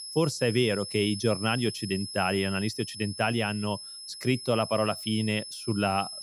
forse è vero che i giornali occidentali gli analisti occidentali hanno scritto la parola fine sulla